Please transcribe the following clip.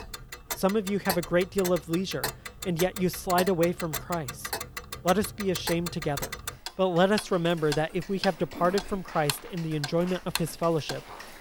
Some of you have a great deal of leisure, and yet you slide away from Christ. Let us be ashamed together. But let us remember that if we have departed from Christ in the enjoyment of his fellowship,